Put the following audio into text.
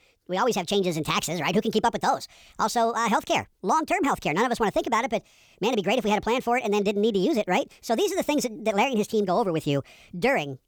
we always have changes in taxes right who can keep up with those also uh, health care long-term health care none of us want to think about it but man it'd be great if we had a plan for it and then didn't need to use it right so these are the things that larry and his team go over with you during